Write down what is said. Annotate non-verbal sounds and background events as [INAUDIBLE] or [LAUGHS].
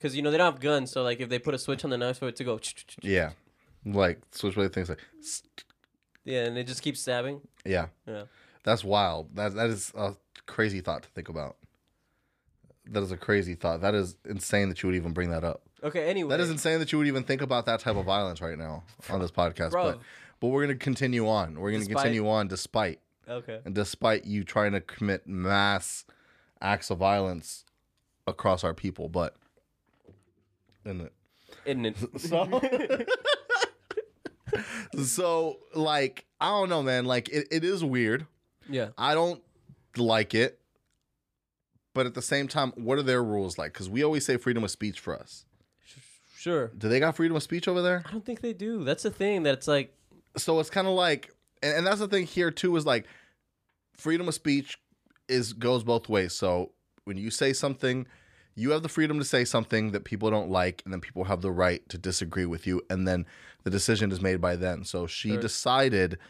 you know they don't have guns. So like if they put a switch on the knife for it to go, Ch-ch-ch-ch-ch. yeah, like switch so switchblade things like. Yeah, and it just keeps stabbing? Yeah. Yeah. That's wild. That, that is a crazy thought to think about. That is a crazy thought. That is insane that you would even bring that up. Okay, anyway. That is insane that you would even think about that type of violence right now on this podcast. Brov. But but we're going to continue on. We're going to continue on despite. Okay. And despite you trying to commit mass acts of violence across our people, but... Isn't it? Isn't it? [LAUGHS] so... [LAUGHS] so like i don't know man like it, it is weird yeah i don't like it but at the same time what are their rules like because we always say freedom of speech for us sure do they got freedom of speech over there i don't think they do that's the thing that's like so it's kind of like and, and that's the thing here too is like freedom of speech is goes both ways so when you say something you have the freedom to say something that people don't like, and then people have the right to disagree with you, and then the decision is made by then. So she right. decided